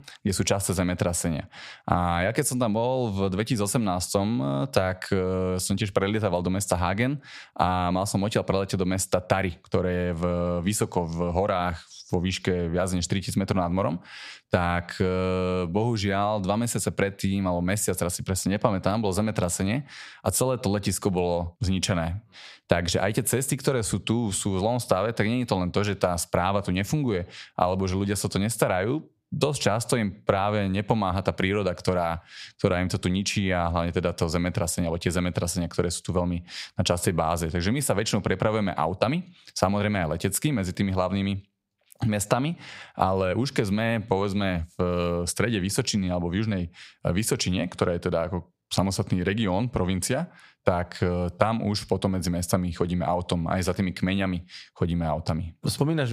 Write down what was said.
kde sú časté zemetrasenia. A ja keď som tam bol v 2018, tak e, som tiež prelietával do mesta Hagen a mal som motiaľ preletieť do mesta Tari, ktoré je v, vysoko v horách vo výške viac než 3000 m nad morom. Tak e, bohužiaľ dva mesiace predtým, alebo mesiac, teraz si presne nepamätám, bolo zemetrasenie a celé to letisko bolo zničené. Takže aj tie cesty, ktoré sú tu, sú v zlom stave, tak nie je to len to, že tá správa tu nefunguje, alebo že ľudia sa to nestarajú, Dosť často im práve nepomáha tá príroda, ktorá, ktorá im to tu ničí a hlavne teda to zemetrasenie, alebo tie zemetrasenia, ktoré sú tu veľmi na častej báze. Takže my sa väčšinou prepravujeme autami, samozrejme aj letecky, medzi tými hlavnými mestami, ale už keď sme povedzme v strede Vysočiny alebo v južnej Vysočine, ktorá je teda ako samostatný región, provincia, tak tam už potom medzi mestami chodíme autom, aj za tými kmeňami chodíme autami. Spomínaš